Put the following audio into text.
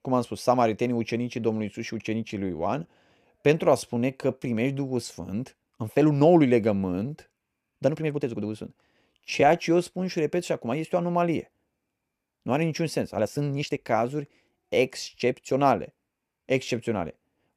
cum am spus, Samaritenii, ucenicii Domnului Iisus și ucenicii lui Ioan, pentru a spune că primești Duhul Sfânt în felul noului legământ. Dar nu primești botezul cu Duhul Sfânt. Ceea ce eu spun și repet și acum este o anomalie. Nu are niciun sens. Alea sunt niște cazuri excepționale. Excepționale.